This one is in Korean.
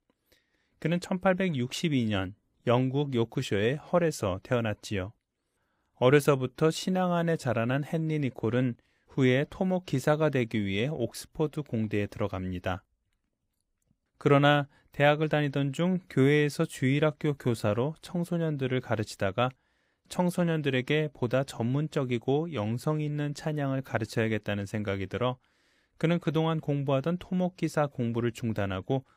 그는 1862년 영국 요크셔의 헐에서 태어났지요. 어려서부터 신앙 안에 자라난 헨리 니콜은 후에 토목 기사가 되기 위해 옥스퍼드 공대에 들어갑니다. 그러나 대학을 다니던 중 교회에서 주일학교 교사로 청소년들을 가르치다가 청소년들에게 보다 전문적이고 영성 있는 찬양을 가르쳐야겠다는 생각이 들어 그는 그동안 공부하던 토목기사 공부를 중단하고